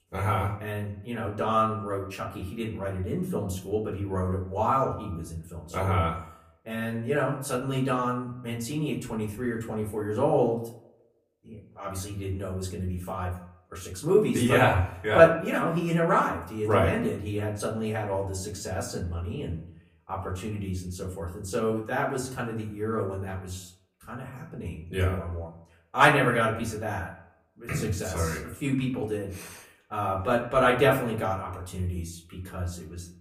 Uh-huh. and you know Don wrote Chucky. He didn't write it in film school, but he wrote it while he was in film school. Uh-huh. And, you know, suddenly Don Mancini at 23 or 24 years old, he, obviously he didn't know it was going to be five or six movies. Yeah. But, yeah. but you know, he had arrived. He had landed. Right. He had suddenly had all the success and money and opportunities and so forth. And so that was kind of the era when that was kind of happening yeah. more and more. I never got a piece of that success. a few people did. Uh, but but I definitely got opportunities because it was,